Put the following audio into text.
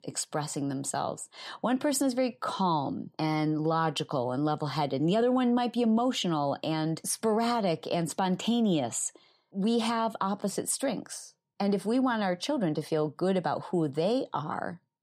expressing themselves. One person is very calm and logical and level headed and the other one might be emotional and sporadic and spontaneous. We have opposite strengths. And if we want our children to feel good about who they are,